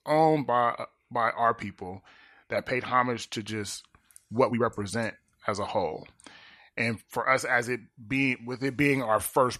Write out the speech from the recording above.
owned by by our people that paid homage to just what we represent as a whole. And for us as it be with it being our first